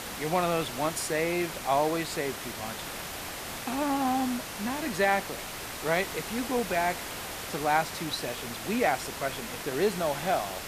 You're one of those once saved always saved people, aren't you? um not exactly right if you go back to the last two sessions we asked the question if there is no hell